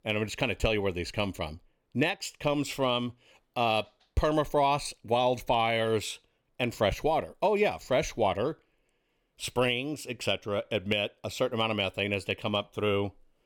And I'm just kind of tell you where these come from. Next comes from uh, permafrost, wildfires, and fresh water. Oh yeah, fresh water springs, etc. Admit a certain amount of methane as they come up through